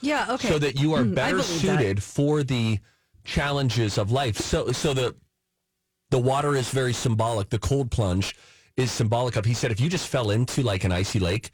Yeah. Okay. So that you are better hmm, suited that. for the challenges of life. So so the the water is very symbolic. The cold plunge is symbolic of he said if you just fell into like an icy lake